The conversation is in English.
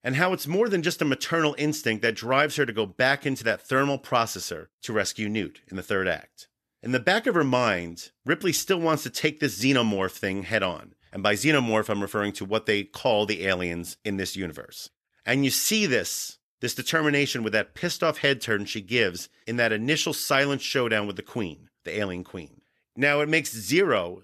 and how it's more than just a maternal instinct that drives her to go back into that thermal processor to rescue Newt in the third act. In the back of her mind, Ripley still wants to take this xenomorph thing head on. And by xenomorph, I'm referring to what they call the aliens in this universe. And you see this. This determination with that pissed off head turn she gives in that initial silent showdown with the queen, the alien queen. Now, it makes zero